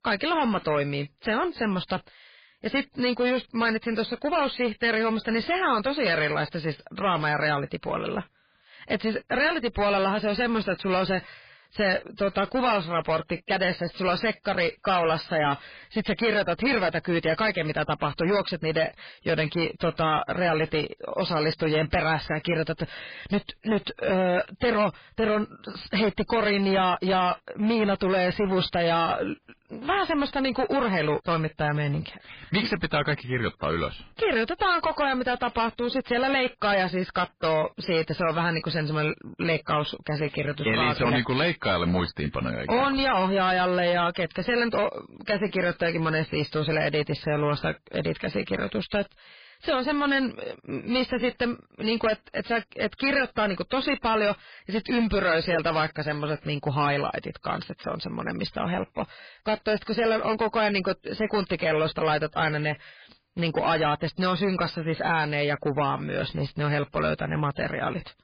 kaikilla homma toimii. Se on semmoista. Ja sitten niin kuin just mainitsin tuossa kuvaussihteeri-hommasta, niin sehän on tosi erilaista siis draama- ja reality-puolella. Et siis reality-puolellahan se on semmoista, että sulla on se, se tota, kuvausraportti kädessä, sitten sulla on sekkari kaulassa ja sitten sä kirjoitat hirveitä kyytiä ja kaiken mitä tapahtuu. Juokset niiden joidenkin tota, reality-osallistujien perässä ja kirjoitat, että nyt, nyt äh, Tero, Tero heitti korin ja, ja Miina tulee sivusta ja vähän semmoista niinku urheilutoimittajameininkiä. Miksi se pitää kaikki kirjoittaa ylös? Kirjoitetaan koko ajan, mitä tapahtuu. Sit siellä leikkaa ja siis katsoo siitä. Se on vähän niin sen semmoinen leikkauskäsikirjoitus. Eli raakille. se on niin kuin leikkaajalle muistiinpanoja. Ikään kuin. On ja ohjaajalle ja ketkä siellä nyt o- käsikirjoittajakin monesti istuu siellä editissä ja luosta edit-käsikirjoitusta. Et se on semmoinen, mistä sitten, niinku, että et et kirjoittaa niinku, tosi paljon ja sitten ympyröi sieltä vaikka semmoiset niinku, highlightit kanssa, se on semmoinen, mistä on helppo katsoa. Sitten kun siellä on koko ajan niin sekuntikellosta, laitat aina ne niinku, ajat ja ne on synkassa siis ääneen ja kuvaan myös, niin sitten ne on helppo löytää ne materiaalit.